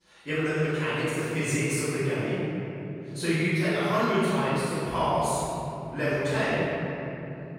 you haven't learned the mechanics, the physics of the game. So you take 100 times to pass. Level 10,